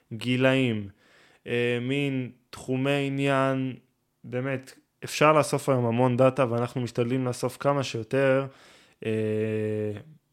גילאים, מין תחומי עניין. באמת, אפשר לאסוף היום המון דאטה, ואנחנו משתדלים לאסוף כמה שיותר אה,